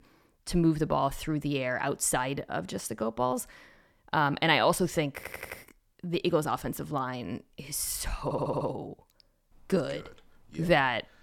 to move the ball through the air outside of just the goat balls. Um, and I also think the Eagles' offensive line is so good, good. Yeah. that